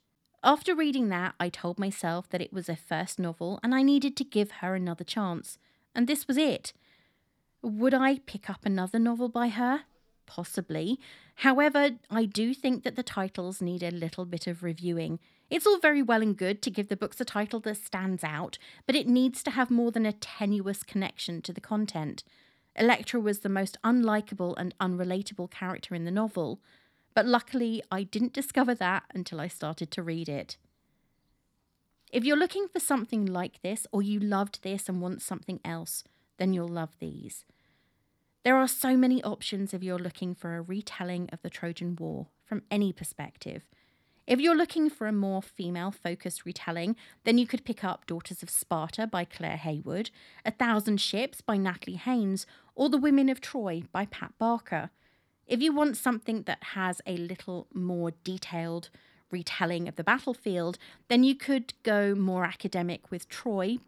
After reading that, I told myself that it was a first novel and I needed to give her another chance. And this was it. Would I pick up another novel by her? Possibly. However, I do think that the titles need a little bit of reviewing. It's all very well and good to give the books a title that stands out, but it needs to have more than a tenuous connection to the content. Electra was the most unlikable and unrelatable character in the novel, but luckily I didn't discover that until I started to read it. If you're looking for something like this, or you loved this and want something else, then you'll love these. There are so many options if you're looking for a retelling of the Trojan War from any perspective. If you're looking for a more female-focused retelling, then you could pick up *Daughters of Sparta* by Claire Haywood, *A Thousand Ships* by Natalie Haynes, or *The Women of Troy* by Pat Barker. If you want something that has a little more detailed retelling of the battlefield, then you could go more academic with *Troy*